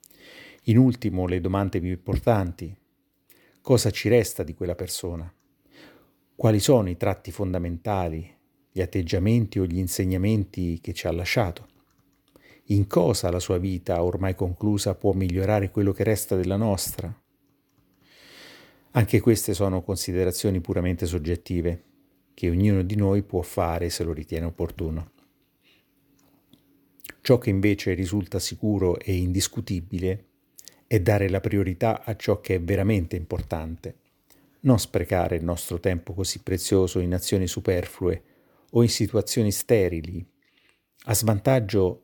In ultimo, le domande più importanti. Cosa ci resta di quella persona? Quali sono i tratti fondamentali, gli atteggiamenti o gli insegnamenti che ci ha lasciato? In cosa la sua vita ormai conclusa può migliorare quello che resta della nostra? Anche queste sono considerazioni puramente soggettive che ognuno di noi può fare se lo ritiene opportuno. Ciò che invece risulta sicuro e indiscutibile è dare la priorità a ciò che è veramente importante. Non sprecare il nostro tempo così prezioso in azioni superflue o in situazioni sterili, a svantaggio